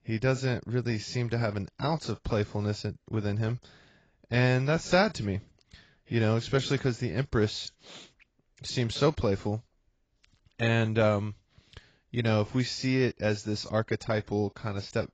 he doesn't really seem to have an ounce of playfulness within him and that's sad to me you know especially cuz the empress seems so playful and um you know if we see it as this archetypal kind of step uh